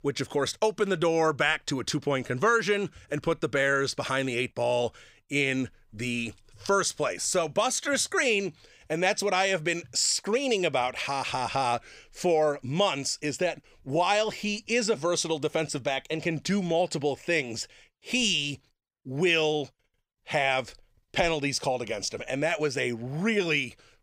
which of course opened the door back to a two point conversion and put the Bears behind the eight ball in the first place. So Buster screen and that's what I have been screening about ha ha ha for months is that while he is a versatile defensive back and can do multiple things, he will have penalties called against him and that was a really